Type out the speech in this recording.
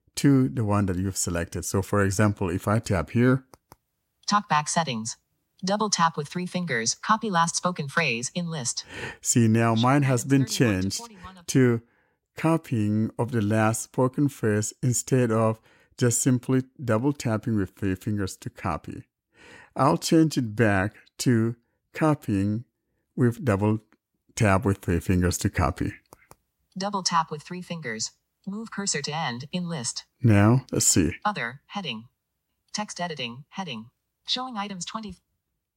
To the one that you've selected. So, for example, if I tap here, Talk Back Settings, Double Tap with Three Fingers, Copy Last Spoken Phrase in List. See, now mine has been changed to Copying of the Last Spoken Phrase instead of just simply Double Tapping with Three Fingers to Copy. I'll change it back to Copying with Double Tap with Three Fingers to Copy. Double Tap with Three Fingers. Move cursor to end in list. Now let's see. Other heading. Text editing heading. Showing items 20.